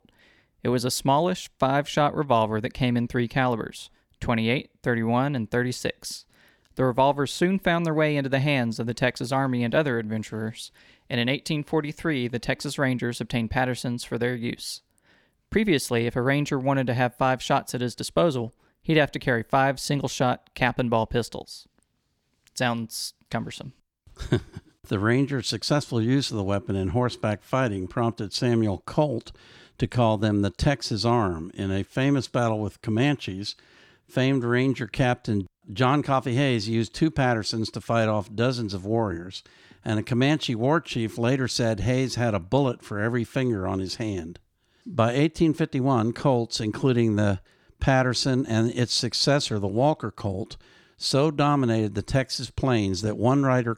It was a smallish five shot revolver that came in three calibers 28, 31, and 36. The revolvers soon found their way into the hands of the Texas Army and other adventurers, and in 1843, the Texas Rangers obtained Patterson's for their use. Previously, if a Ranger wanted to have five shots at his disposal, he'd have to carry five single shot cap and ball pistols. It sounds cumbersome. the Ranger's successful use of the weapon in horseback fighting prompted Samuel Colt to call them the texas arm in a famous battle with comanches famed ranger captain john coffee hayes used two pattersons to fight off dozens of warriors and a comanche war chief later said hayes had a bullet for every finger on his hand. by eighteen fifty one colts including the patterson and its successor the walker colt so dominated the texas plains that one writer